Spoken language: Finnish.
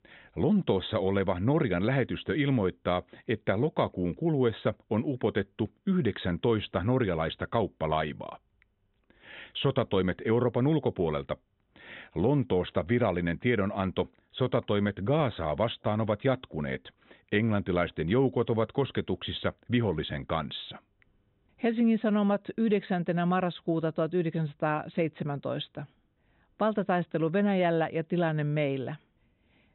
Lontoossa oleva Norjan lähetystö ilmoittaa, että lokakuun kuluessa on upotettu 19 norjalaista kauppalaivaa. Sotatoimet Euroopan ulkopuolelta Lontoosta virallinen tiedonanto, sotatoimet Gaasaa vastaan ovat jatkuneet. Englantilaisten joukot ovat kosketuksissa vihollisen kanssa. Helsingin sanomat 9. marraskuuta 1917. Valtataistelu Venäjällä ja tilanne meillä.